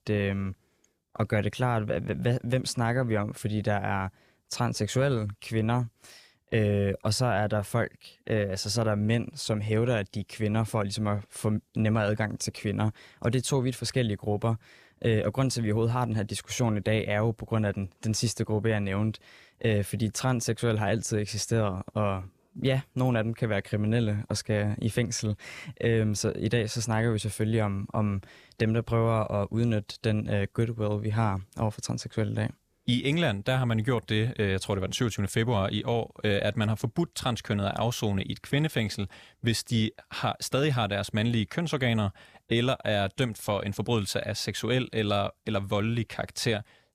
øh, at gøre det klart, hvem snakker vi om? Fordi der er transseksuelle kvinder, øh, og så er der folk, øh, altså så er der mænd, som hævder, at de er kvinder for ligesom at få nemmere adgang til kvinder. Og det er to vidt forskellige grupper. Øh, og grunden til, at vi overhovedet har den her diskussion i dag, er jo på grund af den, den sidste gruppe, jeg har nævnt. Øh, fordi transseksuel har altid eksisteret. og... Ja, nogle af dem kan være kriminelle og skal i fængsel. Så i dag så snakker vi selvfølgelig om, om dem, der prøver at udnytte den goodwill, vi har over for transseksuelle dag. I England der har man gjort det, jeg tror det var den 27. februar i år, at man har forbudt transkønnede at af afzone i et kvindefængsel, hvis de har, stadig har deres mandlige kønsorganer, eller er dømt for en forbrydelse af seksuel eller, eller voldelig karakter.